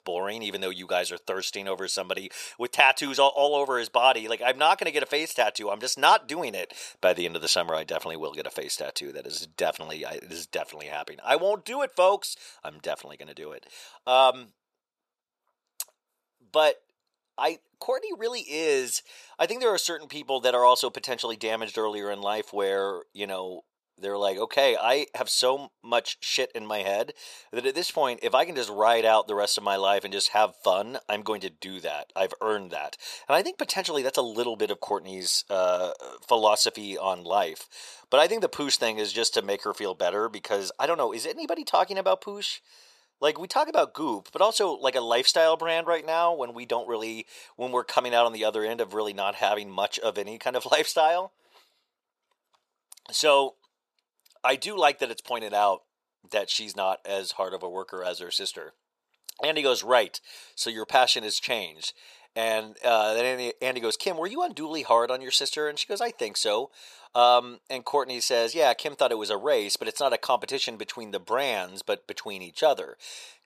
boring, even though you guys are thirsting over somebody with tattoos all, all over his body. Like I'm not gonna get a face tattoo. I'm just not doing it. By the end of the summer, I definitely will get a face tattoo. That is definitely I this is definitely happening. I won't do it, folks. I'm definitely gonna do it. Um but I Courtney really is. I think there are certain people that are also potentially damaged earlier in life where, you know they're like okay i have so much shit in my head that at this point if i can just ride out the rest of my life and just have fun i'm going to do that i've earned that and i think potentially that's a little bit of courtney's uh, philosophy on life but i think the poosh thing is just to make her feel better because i don't know is anybody talking about poosh like we talk about goop but also like a lifestyle brand right now when we don't really when we're coming out on the other end of really not having much of any kind of lifestyle so I do like that it's pointed out that she's not as hard of a worker as her sister. Andy goes, Right. So your passion has changed. And uh, then Andy, Andy goes, Kim, were you unduly hard on your sister? And she goes, I think so. Um, and Courtney says, Yeah, Kim thought it was a race, but it's not a competition between the brands, but between each other.